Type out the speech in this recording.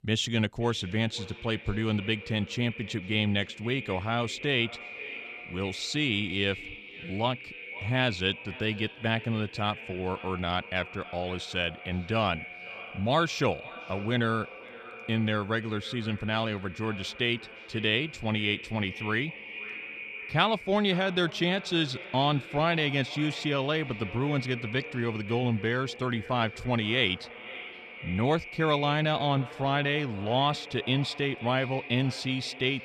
Michigan of course advances to play Purdue in the Big 10 Championship game next week. Ohio State will see if luck has it that they get back into the top 4 or not after all is said and done. Marshall, a winner in their regular season finale over Georgia State today, 28 23. California had their chances on Friday against UCLA, but the Bruins get the victory over the Golden Bears, 35 28. North Carolina on Friday lost to in state rival NC State,